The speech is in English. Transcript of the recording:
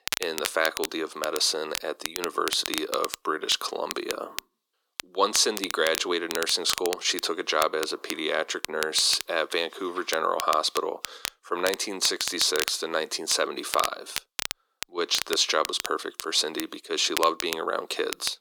in the Faculty of Medicine at the University of British Columbia. Once Cindy graduated nursing school, she took a job as a pediatric nurse at Vancouver General Hospital from 1966 to 1975. Which this job was perfect for Cindy because she loved being around kids.